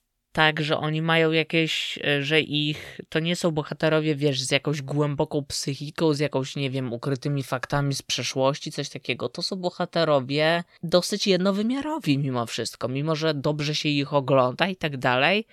Tak, że oni mają jakieś, że ich, to nie są bohaterowie, wiesz, z jakąś głęboką psychiką, z jakąś, nie wiem, ukrytymi faktami z przeszłości, coś takiego. To są bohaterowie dosyć jednowymiarowi mimo wszystko. Mimo, że dobrze się ich ogląda i tak dalej,